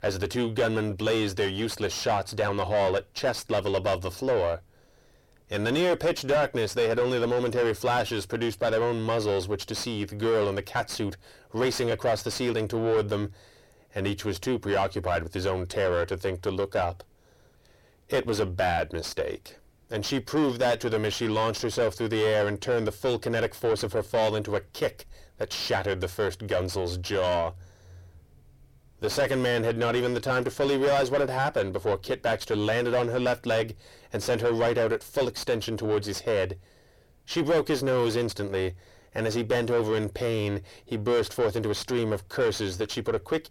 as the two gunmen blazed their useless shots down the hall at chest level above the floor. In the near pitch darkness, they had only the momentary flashes produced by their own muzzles which to see the girl in the catsuit racing across the ceiling toward them, and each was too preoccupied with his own terror to think to look up it was a bad mistake and she proved that to them as she launched herself through the air and turned the full kinetic force of her fall into a kick that shattered the first gunsel's jaw. the second man had not even the time to fully realize what had happened before kit baxter landed on her left leg and sent her right out at full extension towards his head she broke his nose instantly and as he bent over in pain he burst forth into a stream of curses that she put a quick